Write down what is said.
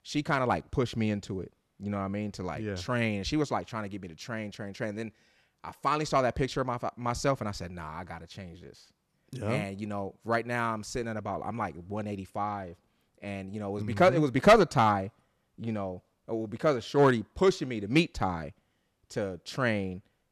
she kind of like pushed me into it you know what I mean to like yeah. train and she was like trying to get me to train train train and then I finally saw that picture of my, myself and I said nah I gotta change this yeah. and you know right now I'm sitting at about I'm like 185 and you know it was mm-hmm. because it was because of Ty you know it was because of Shorty pushing me to meet Ty to train